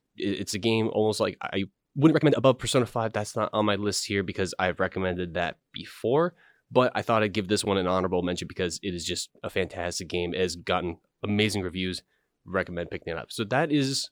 It's a game almost like I wouldn't recommend it above Persona 5. That's not on my list here because I've recommended that before. But I thought I'd give this one an honorable mention because it is just a fantastic game. It has gotten amazing reviews. Recommend picking it up. So that is